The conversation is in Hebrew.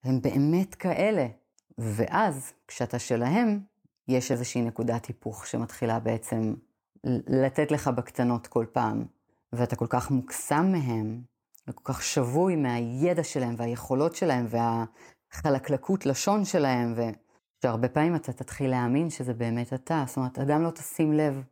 הם באמת כאלה. ואז כשאתה שלהם, יש איזושהי נקודת היפוך שמתחילה בעצם לתת לך בקטנות כל פעם, ואתה כל כך מוקסם מהם, וכל כך שבוי מהידע שלהם והיכולות שלהם, וה... חלקלקות לשון שלהם, והרבה פעמים אתה תתחיל להאמין שזה באמת אתה. זאת אומרת, אדם לא תשים לב,